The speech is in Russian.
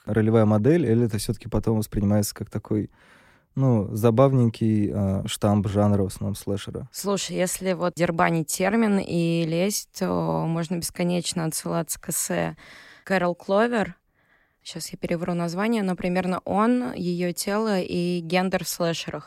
ролевая модель, или это все-таки потом воспринимается как такой, ну, забавненький э, штамп жанра в основном слэшера? Слушай, если вот дербанить термин и лезть, то можно бесконечно отсылаться к эссе Кэрол Кловер, сейчас я переверу название, но примерно он, ее тело и гендер в